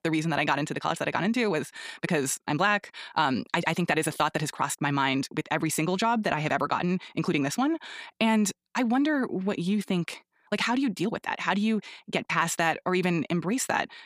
the reason that I got into the college that I got into was because I'm black. Um, I, I think that is a thought that has crossed my mind with every single job that I have ever gotten, including this one. And I wonder what you think like, how do you deal with that? How do you get past that or even embrace that?